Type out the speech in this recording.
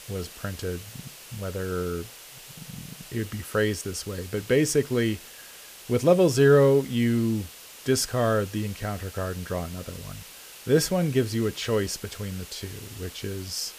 was printed, whether it would be phrased this way. But basically, with level zero, you discard the encounter card and draw another one. This one gives you a choice between the two, which is